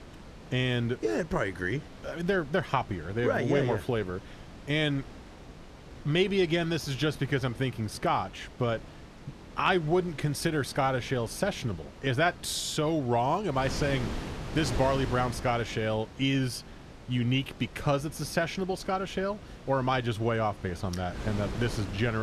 And Yeah, I'd probably agree. I mean, they're, they're hoppier. They have right, way yeah, more yeah. flavor. And maybe, again, this is just because I'm thinking scotch, but. I wouldn't consider Scottish ale sessionable. Is that so wrong? Am I saying this barley brown Scottish ale is unique because it's a sessionable Scottish ale, or am I just way off base on that? And that this is